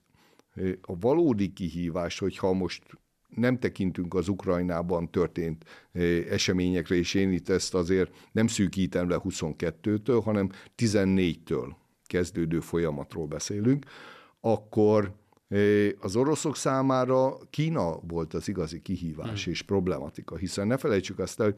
a valódi kihívás, hogyha most nem tekintünk az Ukrajnában történt eseményekre, és én itt ezt azért nem szűkítem le 22-től, hanem 14-től kezdődő folyamatról beszélünk, akkor az oroszok számára Kína volt az igazi kihívás hmm. és problematika, hiszen ne felejtsük azt el, hogy